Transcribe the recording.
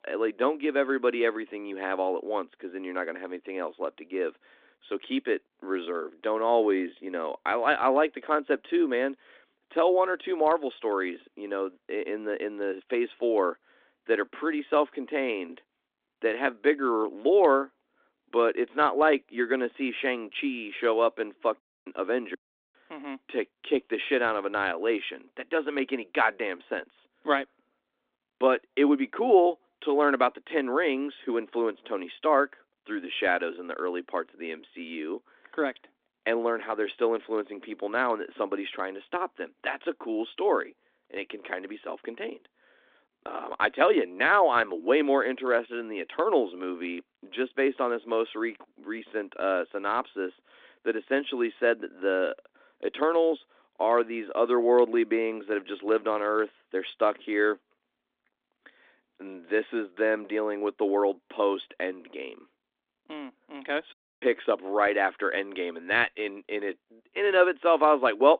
like don't give everybody everything you have all at once cuz then you're not going to have anything else left to give. So keep it reserved. Don't always, you know, I I like the concept too, man. Tell one or two Marvel stories, you know, in the in the phase 4 that are pretty self-contained that have bigger lore, but it's not like you're going to see Shang-Chi show up in fucking Avengers mm-hmm. to kick the shit out of annihilation. That doesn't make any goddamn sense. Right. But it would be cool to learn about the 10 rings who influenced Tony Stark through the shadows in the early parts of the MCU. Correct. And learn how they're still influencing people now and that somebody's trying to stop them. That's a cool story. And it can kind of be self contained. Um, I tell you, now I'm way more interested in the Eternals movie, just based on this most re- recent uh, synopsis that essentially said that the Eternals are these otherworldly beings that have just lived on Earth. They're stuck here. And this is them dealing with the world post endgame mm okay. so picks up right after endgame and that in in it in and of itself i was like well